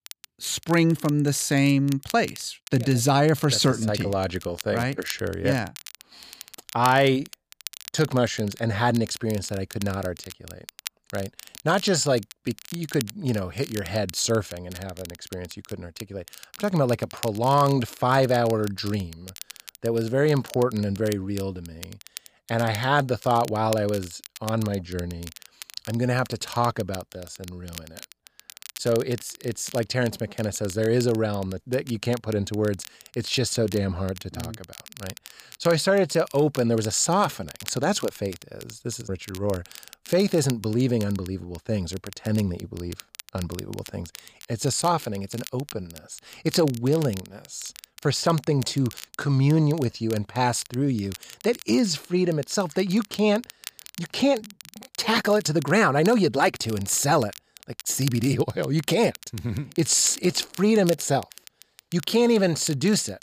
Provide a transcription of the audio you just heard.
spring from the same place. The yeah. desire for That's certainty, a psychological thing, right? for sure. Yeah. yeah, I took mushrooms and had an experience that I could not articulate. Right, not just like be- you could, you know, hit your head surfing and have an experience you couldn't articulate. I'm talking about like a prolonged five hour dream that was very important and very real to me. And I had the thought while I was on my yeah. journey. I'm going to have to talk about this and ruin it. So it's it's like Terrence McKenna says: there is a realm that, that you can't put into words. It's just so damn hard to talk mm-hmm. about, right? So I started to open. There was a softening. So that's what faith is. This is Richard Rohr. Faith isn't believing unbelievable things or pretending that you believe unbelievable things. It's a softening. It's an openness. It's a willingness for something to commune with you and pass through you. That is freedom itself. That you can't you can't tackle it to the ground. I know you'd like to and sell it like CBD oil. You can't. it's it's freedom itself. You can't even seduce